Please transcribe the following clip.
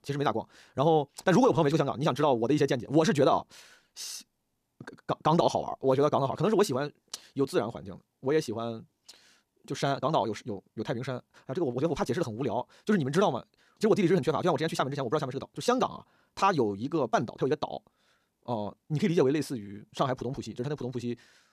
，其实没咋逛。然后，但如果有朋友没去过香港，你想知道我的一些见解，我是觉得啊，港港港岛好玩，我觉得港岛好，可能是我喜欢有自然环境，我也喜欢就山，港岛有有有太平山。哎、啊、呀，这个我我觉得我怕解释的很无聊，就是你们知道吗？其实我地理知识很缺乏，就像我之前去厦门之前，我不知道厦门是个岛，就香港啊，它有一个半岛，它有一个岛，哦、呃，你可以理解为类似于上海浦东浦西，就是它那个浦东浦西